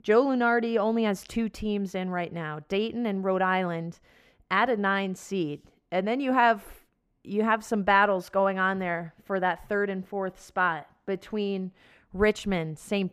joe lunardi only has two teams in right now dayton and rhode island at a nine seed and then you have you have some battles going on there for that third and fourth spot between richmond st